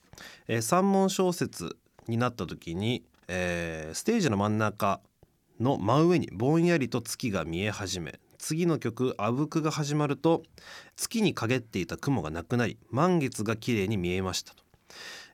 、えー、三問小説になった時に、えー、ステージの真ん中の真上にぼんやりと月が見え始め「次の曲『あぶく』が始まると月にかげっていた雲がなくなり満月がきれいに見えましたと